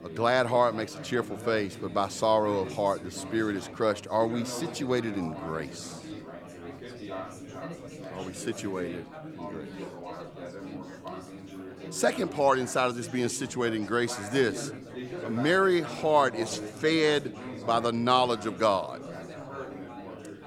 A glad heart makes a cheerful face, but by sorrow of heart, the spirit is crushed. Are we situated in grace? Are we situated? In grace. Second part inside of this being situated in grace is this a merry heart is fed by the knowledge of God.